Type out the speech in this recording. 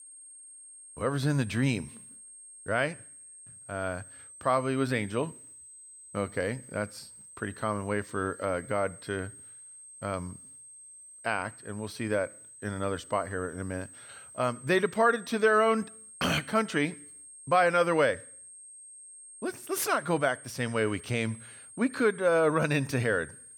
whoever's in the dream. right. Uh, probably was angel. okay, that's pretty common way for uh, god to um, act, and we'll see that in another spot here in a minute. Um, they departed to their own country by another way. Let's, let's not go back the same way we came. We could uh, run into Herod.